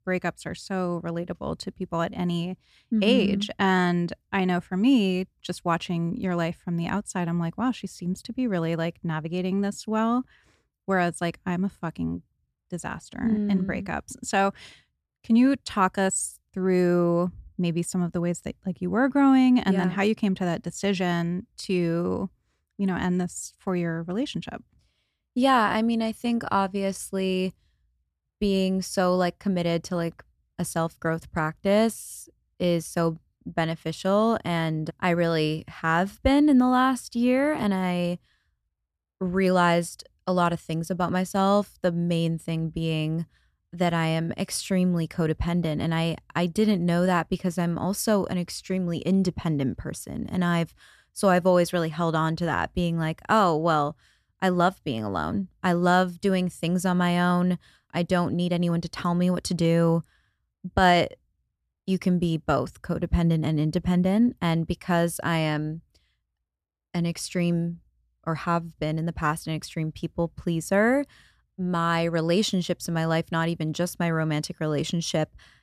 breakups are so relatable to people at any mm-hmm. age. And I know for me, just watching your life from the outside, I'm like, wow, she seems to be really like navigating this well. Whereas, like, I'm a fucking disaster mm. in breakups. So, can you talk us, through maybe some of the ways that like you were growing and yeah. then how you came to that decision to you know end this for your relationship yeah i mean i think obviously being so like committed to like a self growth practice is so beneficial and i really have been in the last year and i realized a lot of things about myself the main thing being that I am extremely codependent and I I didn't know that because I'm also an extremely independent person and I've so I've always really held on to that being like oh well I love being alone I love doing things on my own I don't need anyone to tell me what to do but you can be both codependent and independent and because I am an extreme or have been in the past an extreme people pleaser my relationships in my life not even just my romantic relationship